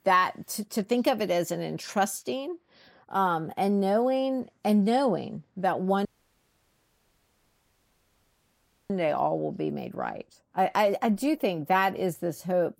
that to, to think of it as an entrusting um and knowing and knowing that one day all will be made right. I, I, I do think that is this hope